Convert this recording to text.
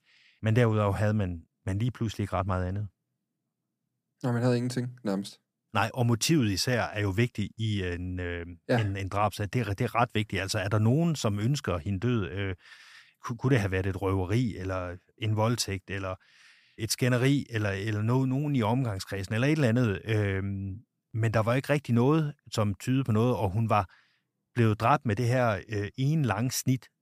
men derudover havde man, man lige pludselig ikke ret meget andet. Nå, man havde ingenting, nærmest. Nej, og motivet især er jo vigtigt i en, øh, ja. en, en drabsag. Det, det er ret vigtigt. Altså, er der nogen, som ønsker hendes død? Øh, kunne det have været et røveri eller en voldtægt, eller et skænderi eller eller nogen i omgangskredsen, eller et eller andet? Øhm, men der var ikke rigtig noget som tydede på noget, og hun var blevet dræbt med det her øh, en lang snit